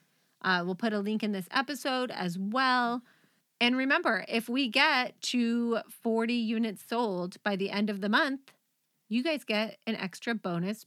Uh, we'll put a link in this episode as well. And remember, if we get to 40 units sold by the end of the month, you guys get an extra bonus